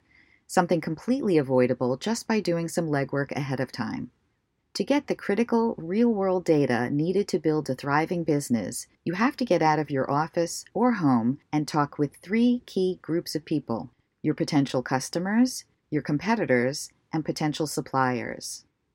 something completely avoidable just by doing some legwork ahead of time. To get the critical real world data needed to build a thriving business, you have to get out of your office or home and talk with three key groups of people your potential customers, your competitors, and potential suppliers.